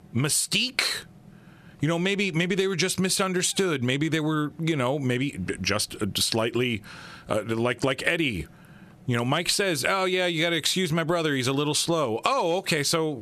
mystique you know maybe maybe they were just misunderstood maybe they were you know maybe just slightly uh, like like eddie you know mike says oh yeah you gotta excuse my brother he's a little slow oh okay so